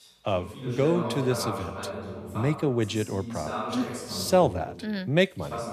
of go to this event make a widget or product sell that mm-hmm. make money